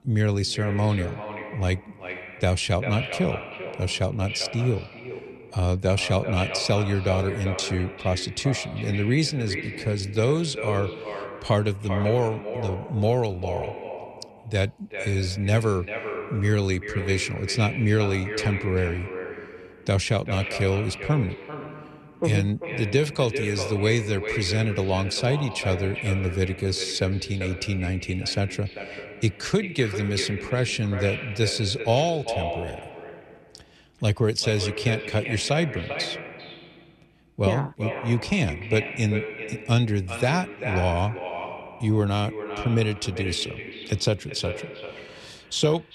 merely ceremonial, like thou shalt not kill, thou shalt not steal. Uh, thou shalt not sell your daughter into prostitution. And the reason is because those are part of the moral, the moral law that is never merely provisional. It's not merely temporary. Thou shalt not kill is permanent. Mm-hmm. And the difficulty is the way they're presented alongside each other in Leviticus 17, 18, 19, etc, it could give the misimpression that this is all temporary like where it says you can't cut your sideburns well yeah. you, you can but in, in under that law you are not permitted to do so etc cetera, etc cetera. so